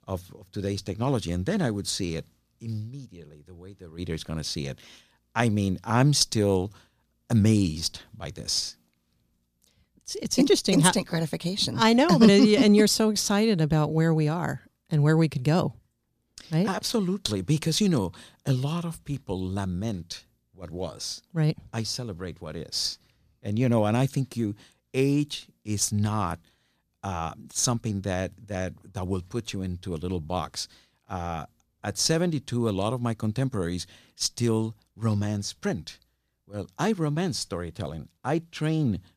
of, of today's technology, and then I would see it immediately the way the reader is going to see it. I mean, I'm still. Amazed by this, it's, it's interesting. In, instant gratification, how, I know, but it, and you're so excited about where we are and where we could go, right? Absolutely, because you know a lot of people lament what was, right? I celebrate what is, and you know, and I think you age is not uh, something that that that will put you into a little box. Uh, at seventy-two, a lot of my contemporaries still romance print well i romance storytelling i train